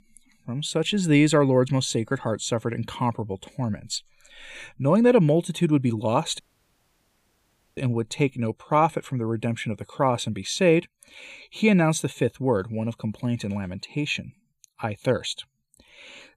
From such as these, our Lord's most sacred heart suffered incomparable torments. Knowing that a multitude would be lost, and would take no profit from the redemption of the cross and be saved, he announced the fifth word, one of complaint and lamentation, I thirst.